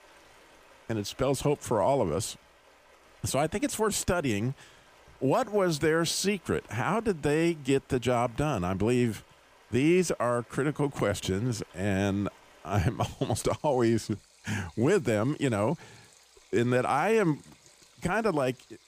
And it spells hope for all of us. So, I think it's worth studying what was their secret? How did they get the job done? I believe these are critical questions, and I'm almost always with them, you know, in that I am. Kind of like